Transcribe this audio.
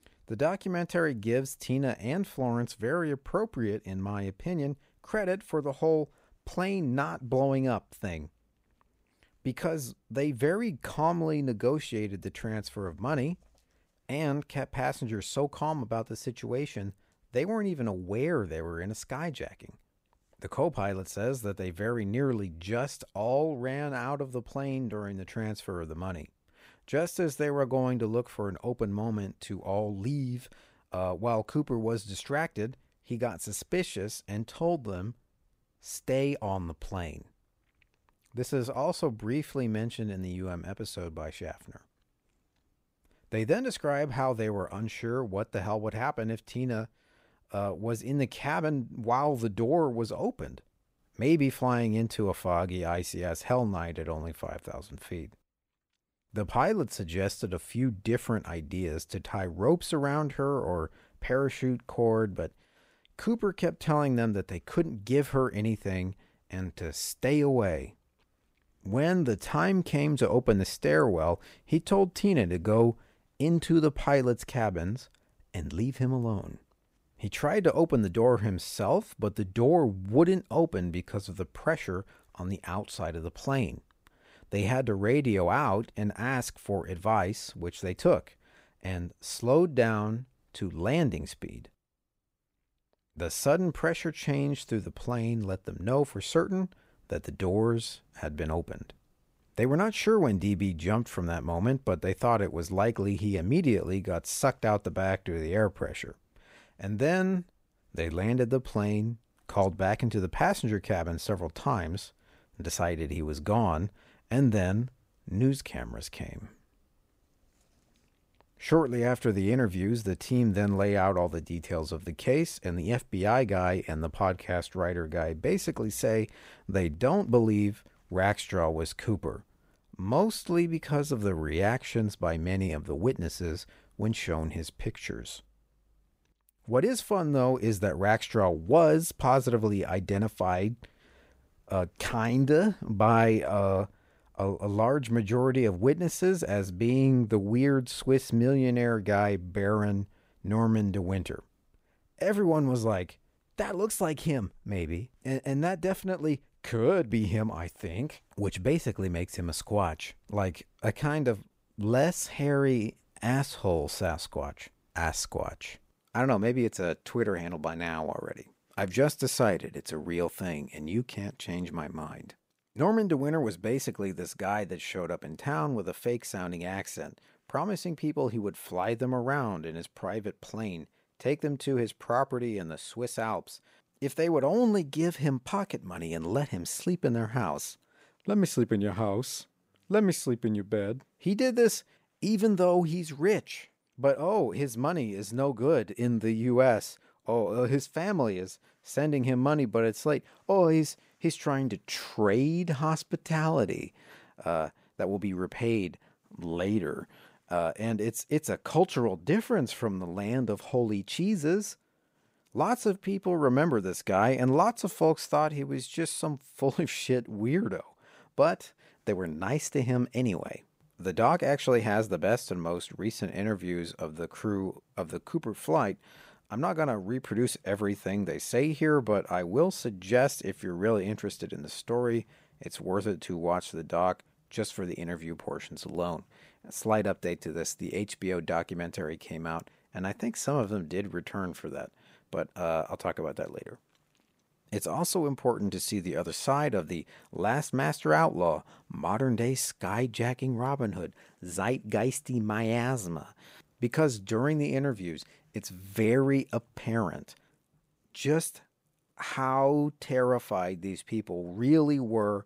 The documentary gives Tina and Florence very appropriate, in my opinion, credit for the whole plane not blowing up thing. Because they very calmly negotiated the transfer of money and kept passengers so calm about the situation, they weren't even aware they were in a skyjacking. The co pilot says that they very nearly just all ran out of the plane during the transfer of the money. Just as they were going to look for an open moment to all leave, uh, while Cooper was distracted, he got suspicious and told them, Stay on the plane. This is also briefly mentioned in the UM episode by Schaffner. They then describe how they were unsure what the hell would happen if Tina uh, was in the cabin while the door was opened, maybe flying into a foggy, icy hell night at only 5,000 feet. The pilot suggested a few different ideas to tie ropes around her or parachute cord, but Cooper kept telling them that they couldn't give her anything and to stay away. When the time came to open the stairwell, he told Tina to go into the pilot's cabins and leave him alone. He tried to open the door himself, but the door wouldn't open because of the pressure on the outside of the plane. They had to radio out and ask for advice, which they took and slowed down to landing speed. The sudden pressure change through the plane let them know for certain that the doors had been opened they were not sure when db jumped from that moment but they thought it was likely he immediately got sucked out the back due to the air pressure and then they landed the plane called back into the passenger cabin several times and decided he was gone and then news cameras came shortly after the interviews the team then lay out all the details of the case and the fbi guy and the podcast writer guy basically say they don't believe rackstraw was cooper mostly because of the reactions by many of the witnesses when shown his pictures what is fun though is that rackstraw was positively identified a uh, kinda by a uh, a, a large majority of witnesses, as being the weird Swiss millionaire guy Baron Norman de Winter. Everyone was like, "That looks like him, maybe," and, and that definitely could be him. I think, which basically makes him a squatch, like a kind of less hairy asshole sasquatch. Asquatch. I don't know. Maybe it's a Twitter handle by now already. I've just decided it's a real thing, and you can't change my mind norman de winter was basically this guy that showed up in town with a fake sounding accent promising people he would fly them around in his private plane take them to his property in the swiss alps if they would only give him pocket money and let him sleep in their house. let me sleep in your house let me sleep in your bed he did this even though he's rich but oh his money is no good in the u s oh his family is sending him money but it's late oh he's. He's trying to trade hospitality uh, that will be repaid later. Uh, and it's, it's a cultural difference from the land of holy cheeses. Lots of people remember this guy, and lots of folks thought he was just some full of shit weirdo. But they were nice to him anyway. The doc actually has the best and most recent interviews of the crew of the Cooper flight. I'm not going to reproduce everything they say here, but I will suggest if you're really interested in the story, it's worth it to watch the doc just for the interview portions alone. A slight update to this the HBO documentary came out, and I think some of them did return for that, but uh, I'll talk about that later. It's also important to see the other side of the Last Master Outlaw, modern day skyjacking Robin Hood, zeitgeisty miasma, because during the interviews, it's very apparent just how terrified these people really were